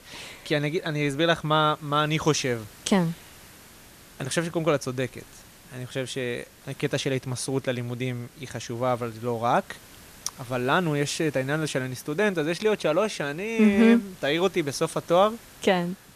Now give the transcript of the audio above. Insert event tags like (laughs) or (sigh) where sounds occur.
כי אני, אני אסביר לך מה, מה אני חושב. כן. אני חושב שקודם כל את צודקת. אני חושב שהקטע של ההתמסרות ללימודים היא חשובה, אבל לא רק. אבל לנו יש את העניין הזה אני סטודנט, אז יש לי עוד שלוש שנים, (laughs) תעיר אותי בסוף התואר. כן.